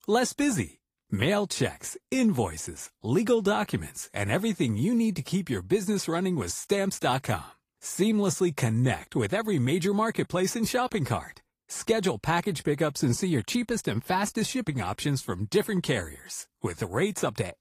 less busy. Mail checks, invoices, legal documents, and everything you need to keep your business running with Stamps.com. Seamlessly connect with every major marketplace and shopping cart. Schedule package pickups and see your cheapest and fastest shipping options from different carriers with rates up to